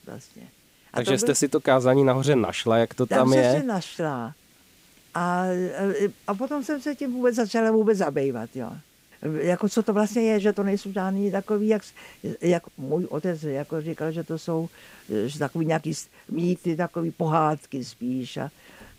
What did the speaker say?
vlastně. Takže byl... jste si to kázání nahoře našla, jak to tam, Takže je? Tam jsem našla. A, a, potom jsem se tím vůbec začala vůbec zabývat, jo. Jako co to vlastně je, že to nejsou žádný takový, jak, jak můj otec jako říkal, že to jsou nějaké nějaký mýty, takový pohádky spíš a